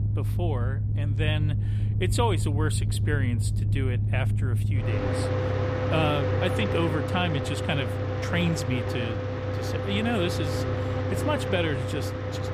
before, and then it's always a worse experience to do it after a few days. Uh, I think over time it just kind of trains me to to say, you know, this is it's much better to just just